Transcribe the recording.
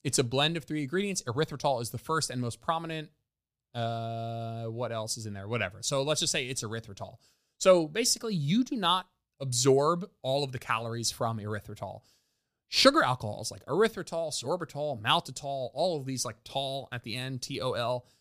it's a blend of three ingredients. Erythritol is the first and most prominent. Uh, what else is in there? Whatever. So let's just say it's erythritol. So basically, you do not absorb all of the calories from erythritol. Sugar alcohols like erythritol, sorbitol, maltitol, all of these like tall at the end, T-O-L.